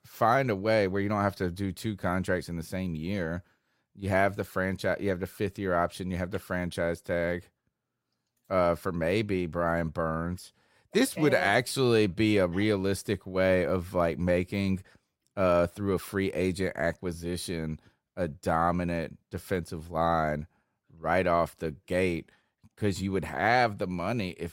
find a way where you don't have to do two contracts in the same year. You have the franchise. You have the fifth year option. You have the franchise tag. Uh, for maybe Brian Burns, this would actually be a realistic way of like making, uh, through a free agent acquisition, a dominant defensive line. Right off the gate, because you would have the money